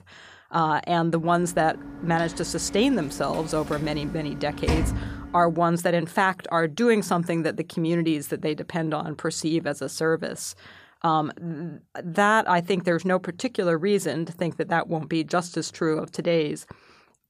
Uh, and the ones that Managed to sustain themselves over many, many decades are ones that, in fact, are doing something that the communities that they depend on perceive as a service. Um, th- that, I think, there's no particular reason to think that that won't be just as true of today's